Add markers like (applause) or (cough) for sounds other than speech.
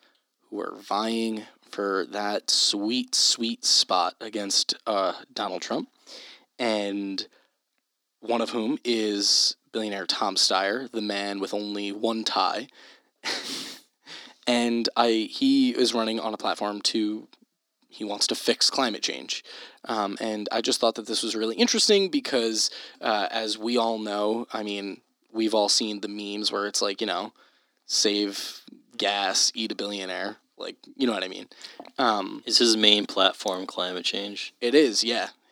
who are vying for that sweet, sweet spot against uh, Donald Trump. And one of whom is billionaire Tom Steyer, the man with only one tie. (laughs) and I, he is running on a platform to, he wants to fix climate change. Um, and I just thought that this was really interesting because, uh, as we all know, I mean, we've all seen the memes where it's like, you know, save gas, eat a billionaire. Like you know what I mean? Um Is his main platform climate change? It is, yeah.